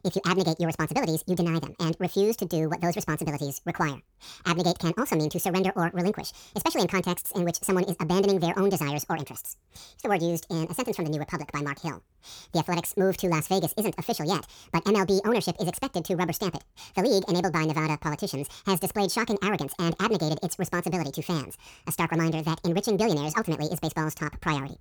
If you abnegate your responsibilities, you deny them and refuse to do what those responsibilities require. Abnegate can also mean to surrender or relinquish, especially in contexts in which someone is abandoning their own desires or interests. Here's the word used in a sentence from The New Republic by Mark Hill The Athletics move to Las Vegas isn't official yet, but MLB ownership is expected to rubber stamp it. The league, enabled by Nevada politicians, has displayed shocking arrogance and abnegated its responsibility to fans, a stark reminder that enriching billionaires ultimately is baseball's top priority.